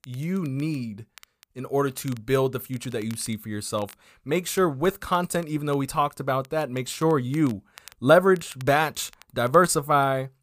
you need in order to build the future that you see for yourself. Make sure with content, even though we talked about that, make sure you leverage, batch, diversify